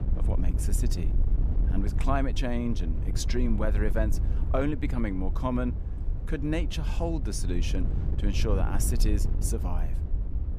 of what makes a city. And with climate change and extreme weather events only becoming more common, could nature hold the solution to ensure that our cities survive?